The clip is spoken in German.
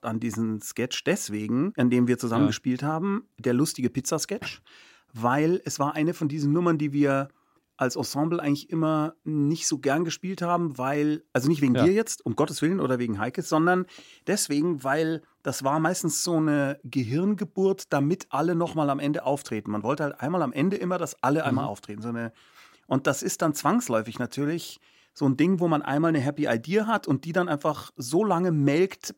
an diesen Sketch, deswegen, indem wir zusammen. Ja. gespielt haben, der lustige Pizza-Sketch, weil es war eine von diesen Nummern, die wir als Ensemble eigentlich immer nicht so gern gespielt haben, weil, also nicht wegen ja. dir jetzt, um Gottes Willen, oder wegen Heike, sondern deswegen, weil das war meistens so eine Gehirngeburt, damit alle noch mal am Ende auftreten. Man wollte halt einmal am Ende immer, dass alle mhm. einmal auftreten. So eine, und das ist dann zwangsläufig natürlich. So ein Ding, wo man einmal eine Happy Idea hat und die dann einfach so lange melkt,